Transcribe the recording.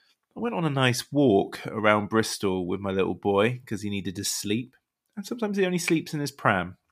I went on a nice walk around Bristol with my little boy because he needed to sleep. And sometimes he only sleeps in his pram.